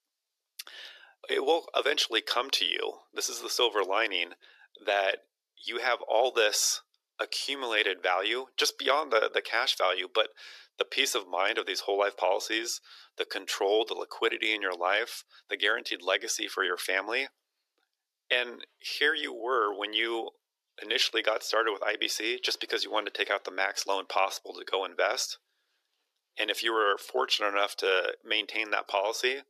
it will eventually come to you this is the silver lining that you have all this accumulated value just beyond the the cash value but the peace of mind of these whole life policies, the control, the liquidity in your life, the guaranteed legacy for your family. And here you were when you initially got started with IBC just because you wanted to take out the max loan possible to go invest. And if you were fortunate enough to maintain that policy